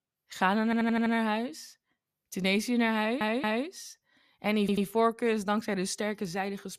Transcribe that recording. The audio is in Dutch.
Ghana naar huis, Tunesië naar huis. En is dankzij de sterke zijde